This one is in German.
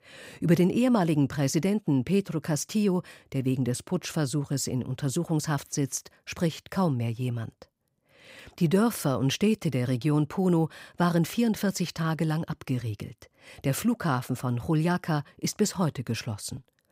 Über den ehemaligen Präsidenten Pedro Castillo, der wegen des Putschversuches in Untersuchungshaft sitzt, spricht kaum mehr jemand. Die Dörfer und Städte der Region Puno waren 44 Tage lang abgeriegelt. Der Flughafen von Juliaca ist bis heute geschlossen.